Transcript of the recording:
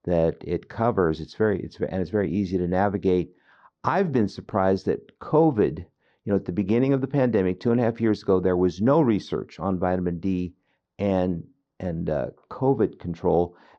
that it covers. It's very, it's and it's very easy to navigate. I've been surprised that COVID, you know, at the beginning of the pandemic, two and a half years ago, there was no research on vitamin D and and uh, COVID control,